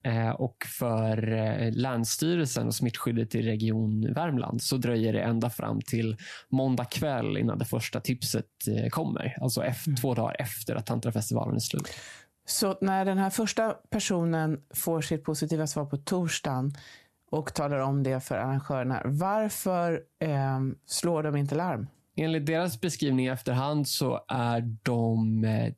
och för Länsstyrelsen och smittskyddet i Region Värmland, så dröjer det ända fram till måndag kväll innan det första tipset kommer. Alltså efter, mm. två dagar efter att Tantra festivalen är slut. Så när den här första personen får sitt positiva svar på torsdagen och talar om det för arrangörerna, varför eh, slår de inte larm? Enligt deras beskrivning i efterhand så är de eh,